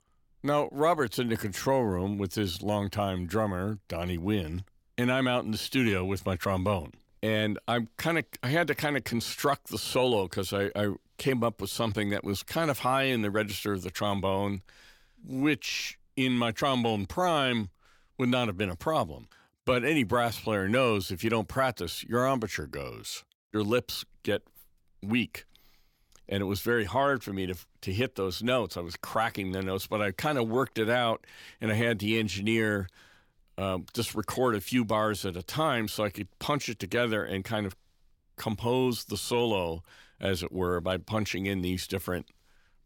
Now, Robert's in the control room with his longtime drummer, Donnie Wynn, and I'm out in the studio with my trombone. and I'm kind of I had to kind of construct the solo because I, I came up with something that was kind of high in the register of the trombone, which, in my trombone prime, would not have been a problem. But any brass player knows if you don't practice, your embouchure goes, your lips get weak, and it was very hard for me to to hit those notes. I was cracking the notes, but I kind of worked it out, and I had the engineer uh, just record a few bars at a time, so I could punch it together and kind of compose the solo, as it were, by punching in these different.